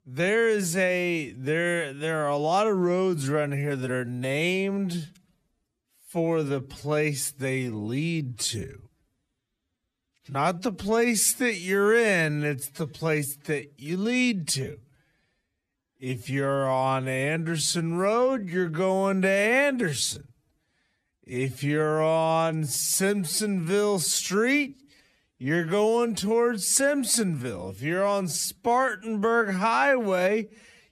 There is a there there are a lot of roads around here that are named for the place they lead to. Not the place that you're in, it's the place that you lead to. If you're on Anderson Road, you're going to Anderson. If you're on Simpsonville Street, you're going towards Simpsonville. If you're on Spartanburg Highway,